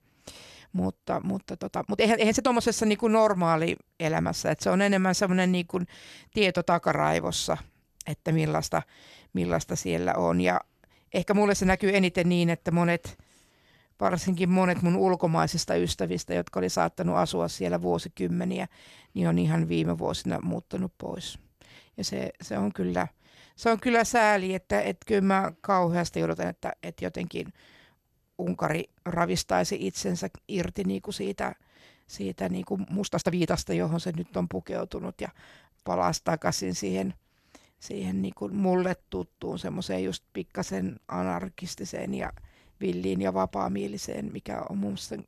Mutta, mutta, tota, mutta eihän, eihän, se tuommoisessa normaalielämässä. Niin normaali elämässä, että se on enemmän semmoinen niin tieto takaraivossa että millaista, millaista siellä on, ja ehkä mulle se näkyy eniten niin, että monet, varsinkin monet mun ulkomaisista ystävistä, jotka oli saattanut asua siellä vuosikymmeniä, niin on ihan viime vuosina muuttanut pois, ja se, se, on, kyllä, se on kyllä sääli, että, että kyllä mä kauheasti odotan, että, että jotenkin Unkari ravistaisi itsensä irti niin kuin siitä, siitä niin kuin mustasta viitasta, johon se nyt on pukeutunut, ja palasi takaisin siihen, siihen niin kuin mulle tuttuun semmoiseen just pikkasen anarkistiseen ja villiin ja vapaamieliseen, mikä on mun mielestä